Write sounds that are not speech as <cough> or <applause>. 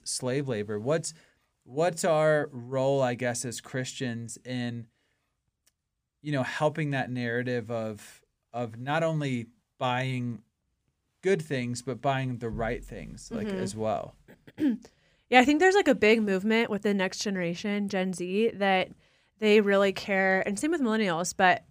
slave labor what's what's our role i guess as christians in you know helping that narrative of of not only buying good things but buying the right things mm-hmm. like as well <clears throat> Yeah, I think there's like a big movement with the next generation, Gen Z, that they really care. And same with millennials, but